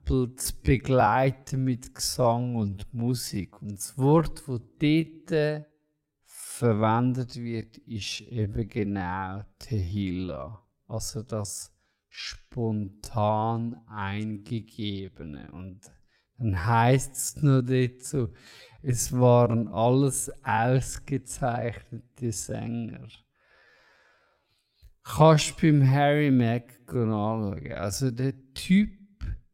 zu begleiten mit Gesang und Musik und das Wort, wo dort verwendet wird, ist eben genau tehila, also das spontan eingegebene und dann heißt es nur dazu: so, Es waren alles ausgezeichnete Sänger. Kannst du beim Harry McGonagall Also der Typ